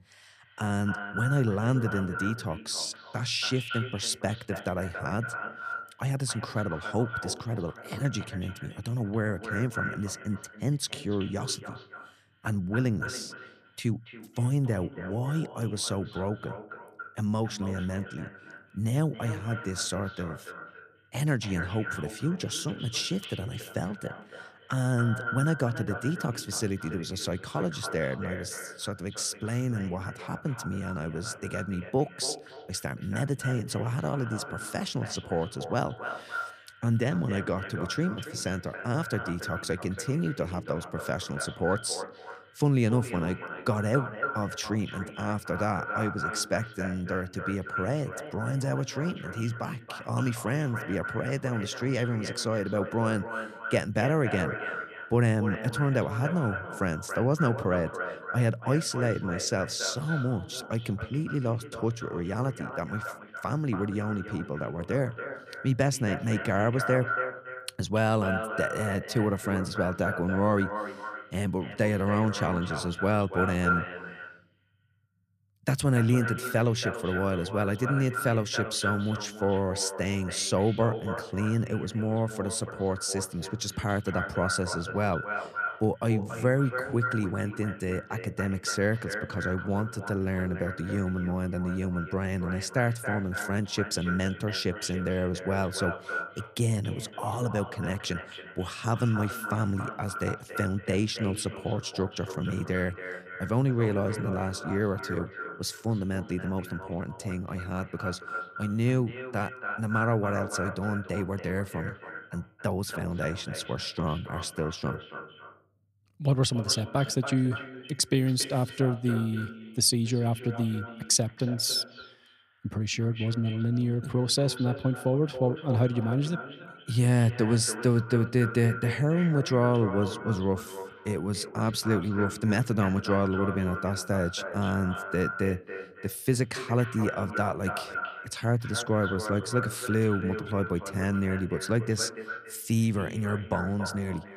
And when I landed in the detox, that shift in perspective that I had, I had this incredible hope, this incredible energy come into me. I don't know where it came from, and this intense curiosity and willingness to find out why I was so broken emotionally and mentally. Now I had this sort of energy and hope for the future, something had shifted and I felt it. And when I got to the detox facility, there was a psychologist there and I was sort of explaining what had happened to me and I was, they gave me books, I started meditating. So I had all of these professional supports as well. And then when I got to a treatment for center after detox, I continued to have those professional supports. Funnily enough, when I got out. Of treatment after that, I was expecting there to be a parade. Brian's out with treatment; he's back. All my friends be a parade down the street. Everyone's excited about Brian getting better again. But um, it turned out I had no friends. There was no parade. I had isolated myself so much; I completely lost touch with reality that my f- family were the only people that were there. My best mate, Mate Gar, was there as well, and De- uh, two other friends as well, Dak and Rory. And um, but they had their own challenges as well. But um, that's when I leaned into fellowship for a while as well. I didn't need fellowship so much for staying sober and clean. It was more for the support systems, which is part of that process as well. But I very quickly went into academic circles because I wanted to learn about the human mind and the human brain. And I started forming friendships and mentorships in there as well. So again, it was all about connection, but having my family as the foundational support structure for me there, I've only realized in the last year or two was fundamentally the most important thing i had because i knew that no matter what else i'd done they were there for me and those foundations were strong are still strong what were some of the setbacks that you experienced after the, the seizure after the acceptance i'm pretty sure it wasn't a linear process from that point forward well, and how did you manage the yeah, there was the the the the heroin withdrawal was, was rough. It was absolutely rough. The methadone withdrawal would have been at that stage, and the the the physicality of that like it's hard to describe what it's like. It's like a flu multiplied by ten, nearly. But it's like this fever in your bones, nearly.